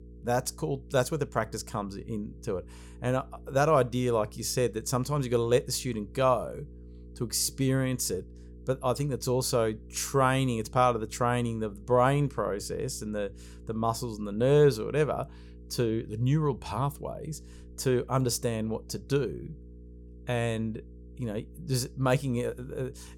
That's called that's where the practice comes into it. And that idea, like you said, that sometimes you've got to let the student go to experience it. But I think that's also training. It's part of the training, the brain process, and the the muscles and the nerves or whatever." To the neural pathways to understand what to do. And, you know, just making it